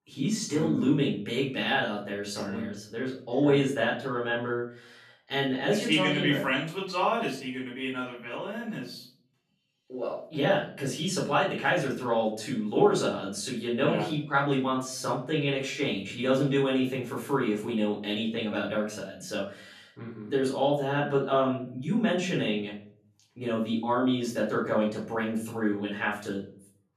He's still mm-hmm. looming big bad out there somewhere. True. So there's always True. that to remember. And as Is you're he talking gonna be about, friends with Zod? Is he gonna be another villain? Is Well Yeah, because he supplied the Kaiser Thrall to Lorzad, so you know yeah. he probably wants something in exchange. He doesn't do anything for free if we know anything about Darkseid. So mm-hmm. there's all that. But um you mentioning, you know, the armies that they're going to bring through and have to